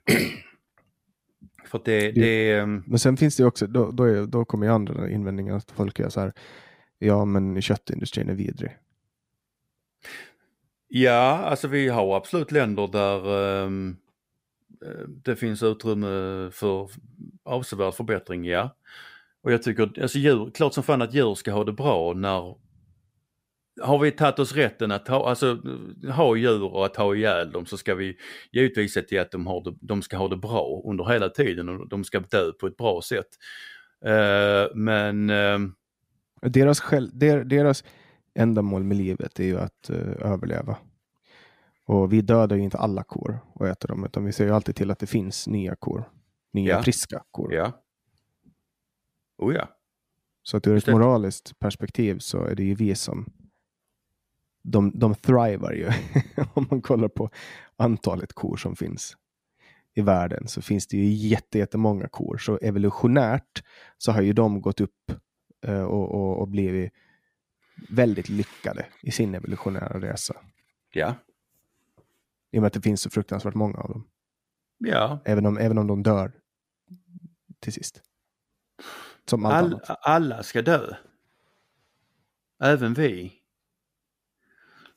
för att det. djuren. Men sen finns det också, då, då, är, då kommer ju andra invändningar, att folk gör så här, ja men köttindustrin är vidrig. Ja, alltså vi har absolut länder där um, det finns utrymme för avsevärd förbättring, ja. Och jag tycker, alltså djur, klart som fan att djur ska ha det bra när har vi tagit oss rätten att ha, alltså, ha djur och att ha ihjäl dem så ska vi givetvis se till att de, det, de ska ha det bra under hela tiden och de ska dö på ett bra sätt. Uh, men... Uh... Deras, der, deras mål med livet är ju att uh, överleva. Och vi dödar ju inte alla kor och äter dem utan vi ser ju alltid till att det finns nya kor. Nya ja. friska kor. Ja. Oh ja. Så att ur Just ett det... moraliskt perspektiv så är det ju vi som de, de thrivar ju. om man kollar på antalet kor som finns i världen så finns det ju jätte, jätte många kor. Så evolutionärt så har ju de gått upp och, och, och blivit väldigt lyckade i sin evolutionära resa. Ja. I och med att det finns så fruktansvärt många av dem. Ja. Även om, även om de dör till sist. Som allt All, alla ska dö. Även vi.